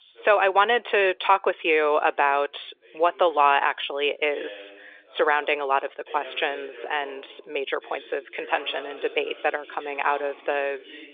So, I wanted to talk with you about what the law actually is surrounding a lot of the questions and major points of contention and debate that are coming out of the